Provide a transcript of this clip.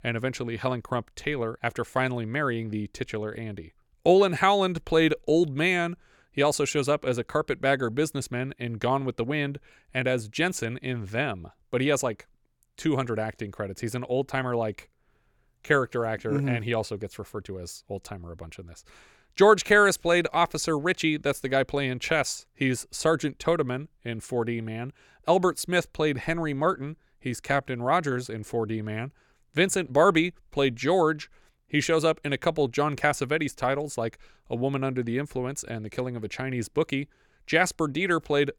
and eventually Helen Crump Taylor after finally marrying the titular Andy. Olin Howland played Old Man. He also shows up as a carpetbagger businessman in Gone with the Wind and as Jensen in Them. But he has like 200 acting credits. He's an old timer like character actor, mm-hmm. and he also gets referred to as Old Timer a bunch in this george Karras played officer ritchie that's the guy playing chess he's sergeant todeman in 4d man albert smith played henry martin he's captain rogers in 4d man vincent barbie played george he shows up in a couple john cassavetti's titles like a woman under the influence and the killing of a chinese bookie jasper dieter played